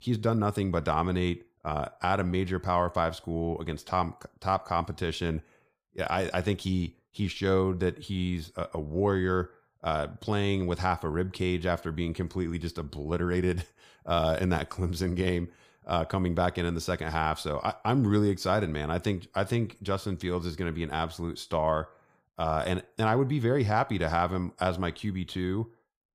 he's done nothing but dominate uh, at a major power five school against top top competition. Yeah, I, I think he he showed that he's a, a warrior, uh, playing with half a rib cage after being completely just obliterated uh, in that Clemson game, uh, coming back in in the second half. So I, I'm really excited, man. I think I think Justin Fields is going to be an absolute star, uh, and and I would be very happy to have him as my QB two